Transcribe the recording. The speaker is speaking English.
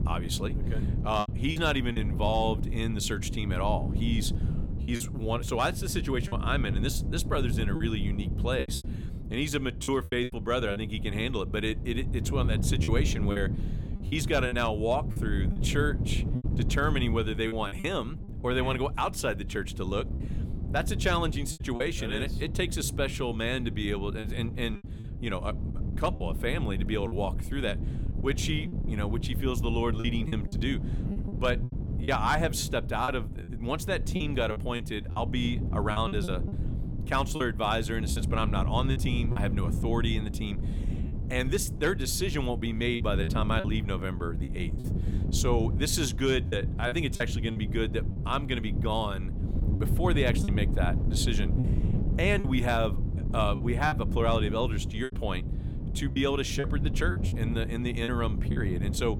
obviously. Okay. Uh, he's not even involved in the search team at all. He's he's one so that's the situation what I'm in and this this brother's in a really unique place. And he's a mature, faithful brother. I think he can handle it. But it, it it's one of that situation where he's gotta now walk through the church determining whether they want him or they yeah. wanna go outside the church to look. That's a challenging situation. That and it, it takes a special man to be able and, and and, you know, a couple, a family to be able to walk through that, which he you know, which he feels the Lord leading him to do. Hmm. But yeah, I have stepped out of once that team got appointed, I'll be around as a Counselor, advisor, in a sense, but I'm not on the team. I have no authority in the team, and this their decision won't be made by the time I leave November the eighth. So this is good. That I think it's actually going to be good that I'm going to be gone before they actually make that decision. And we have, uh, we have a plurality of elders. To your point, to be able to shepherd the church in the in the interim period. And so